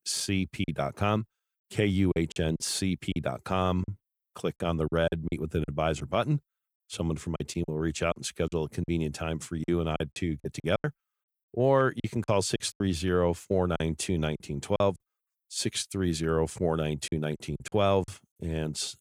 kuhncp.com click on the red meet with an advisor button someone from my team will reach out and schedule a convenient time for you and i to get together or you can call 630 492 1912 630